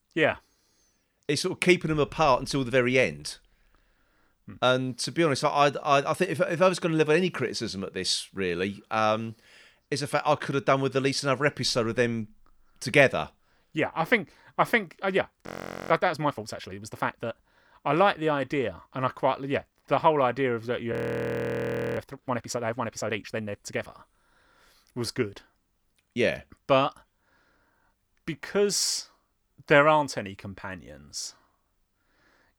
Yeah, it's sort of keeping them apart until the very end. Mm. And to be honest, I I I think if if I was going to level any criticism at this, really, um, is the fact I could have done with at least another episode of them together. Yeah, I think I think uh, yeah, that that was my fault actually. It was the fact that I like the idea, and I quite yeah, the whole idea of that you have th- one episode, they have one episode each, then they're together, was good. Yeah, but because. There aren't any companions.